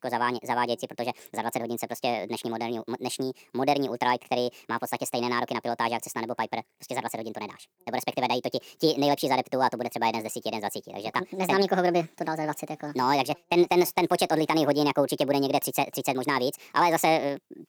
zaváně, zavádějící, protože za 20 hodin se prostě dnešní moderní, mo, moderní ultralight, který má v podstatě stejné nároky na pilotáže, jak Cessna nebo Piper, prostě za 20 hodin to nedáš nebo respektive dají to ti, ti nejlepší za a to bude třeba jeden z desíti, jeden z 20. Takže tam Neznám ten... Nikoho, kdo by to dal za dvacet. Jako... No, takže ten, ten, ten počet odlítaných hodin jako určitě bude někde 30, 30 možná víc, ale zase